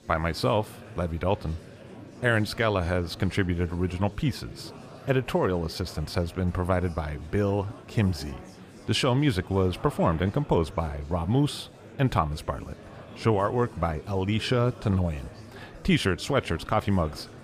by myself, Levy Dalton. Aaron Scala has contributed original pieces. Editorial assistance has been provided by Bill Kimsey. The show music was performed and composed by Ra Moose and Thomas Bartlett. Show artwork by Alicia Tenoyan. T-shirts, sweatshirts, coffee mugs.